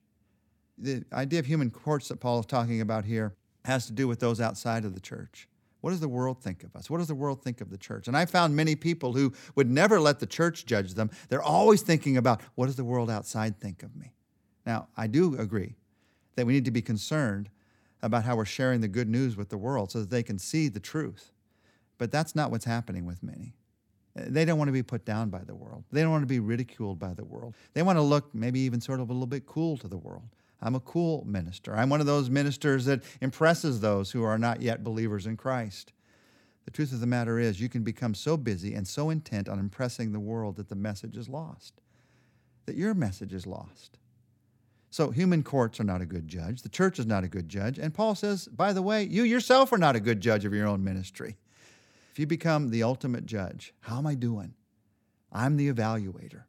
The idea of human courts that Paul is talking about here has to do with those outside of the church. What does the world think of us? What does the world think of the church? And I found many people who would never let the church judge them. They're always thinking about what does the world outside think of me? Now, I do agree that we need to be concerned about how we're sharing the good news with the world so that they can see the truth. But that's not what's happening with many. They don't want to be put down by the world, they don't want to be ridiculed by the world. They want to look maybe even sort of a little bit cool to the world. I'm a cool minister. I'm one of those ministers that impresses those who are not yet believers in Christ. The truth of the matter is, you can become so busy and so intent on impressing the world that the message is lost, that your message is lost. So, human courts are not a good judge. The church is not a good judge. And Paul says, by the way, you yourself are not a good judge of your own ministry. If you become the ultimate judge, how am I doing? I'm the evaluator.